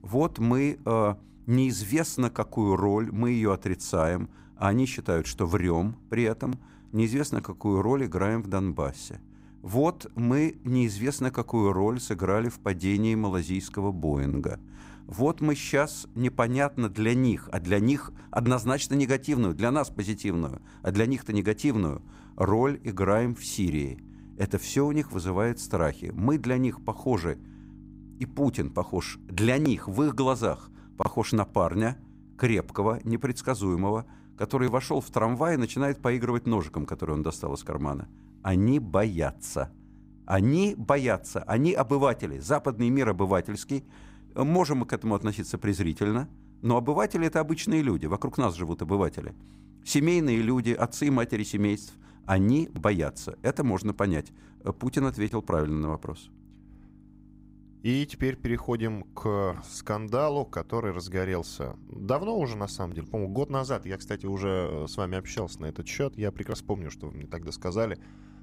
вот мы э, Неизвестно, какую роль мы ее отрицаем, а они считают, что врем при этом. Неизвестно, какую роль играем в Донбассе. Вот мы неизвестно, какую роль сыграли в падении малазийского Боинга. Вот мы сейчас непонятно для них, а для них однозначно негативную, для нас позитивную, а для них-то негативную роль играем в Сирии. Это все у них вызывает страхи. Мы для них похожи, и Путин похож, для них, в их глазах похож на парня, крепкого, непредсказуемого, который вошел в трамвай и начинает поигрывать ножиком, который он достал из кармана. Они боятся. Они боятся. Они обыватели. Западный мир обывательский. Можем мы к этому относиться презрительно, но обыватели — это обычные люди. Вокруг нас живут обыватели. Семейные люди, отцы и матери семейств. Они боятся. Это можно понять. Путин ответил правильно на вопрос. И теперь переходим к скандалу, который разгорелся давно уже, на самом деле, по-моему, год назад. Я, кстати, уже с вами общался на этот счет. Я прекрасно помню, что вы мне тогда сказали.